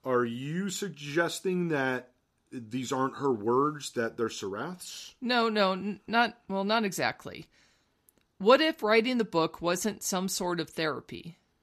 Are you suggesting that these aren't her words, that they're Sarath's? No, no, n- not. Well, not exactly. What if writing the book wasn't some sort of therapy?